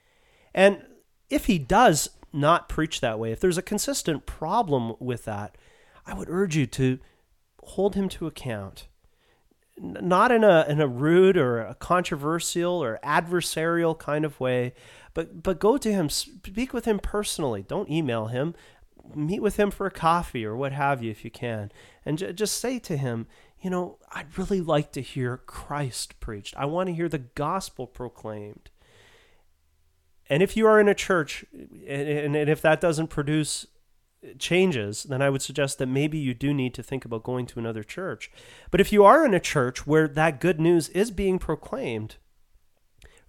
And if he does not preach that way, if there's a consistent problem with that, I would urge you to hold him to account not in a in a rude or a controversial or adversarial kind of way but but go to him speak with him personally don't email him meet with him for a coffee or what have you if you can and j- just say to him you know I'd really like to hear Christ preached I want to hear the gospel proclaimed and if you are in a church and, and if that doesn't produce Changes, then I would suggest that maybe you do need to think about going to another church. But if you are in a church where that good news is being proclaimed,